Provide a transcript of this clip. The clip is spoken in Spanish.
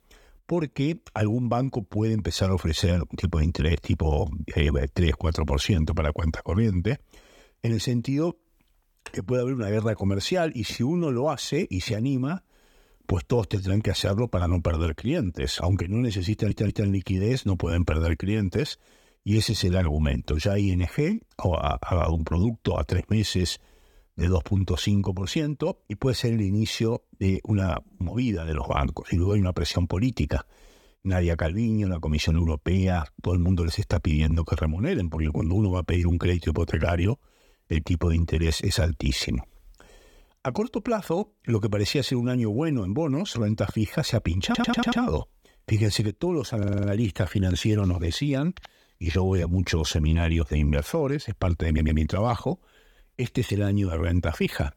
porque algún banco puede empezar a ofrecer un tipo de interés tipo 3-4% para cuentas corriente, en el sentido que puede haber una guerra comercial y si uno lo hace y se anima... Pues todos tendrán que hacerlo para no perder clientes. Aunque no necesiten liquidez, no pueden perder clientes. Y ese es el argumento. Ya ING ha dado un producto a tres meses de 2,5% y puede ser el inicio de una movida de los bancos. Y luego hay una presión política. Nadia Calviño, la Comisión Europea, todo el mundo les está pidiendo que remuneren, porque cuando uno va a pedir un crédito hipotecario, el tipo de interés es altísimo. A corto plazo, lo que parecía ser un año bueno en bonos, renta fija, se ha pinchado. Fíjense que todos los analistas financieros nos decían, y yo voy a muchos seminarios de inversores, es parte de mi trabajo, este es el año de renta fija.